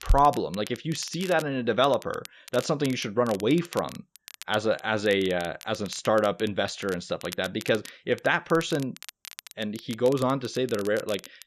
problem. Like if you see that in a developer, that's something you should run away from as a as a uh, as a startup investor and stuff like that. Because if that person, and he goes on to say that a rare, like